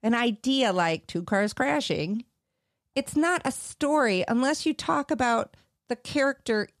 an idea like two cars crashing, it's not a story unless you talk about the character